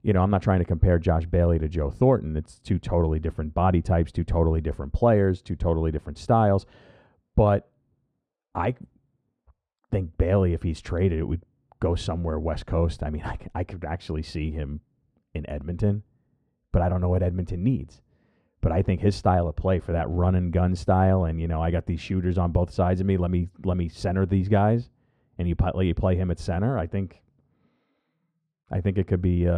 you know, I'm not trying to compare Josh Bailey to Joe Thornton. It's two totally different body types, two totally different players, two totally different styles. But I think Bailey, if he's traded, it would go somewhere west coast. I mean, I could actually see him in Edmonton, but I don't know what Edmonton needs. But I think his style of play, for that run and gun style, and you know, I got these shooters on both sides of me. Let me let me center these guys, and you play him at center. I think. I think it could be a,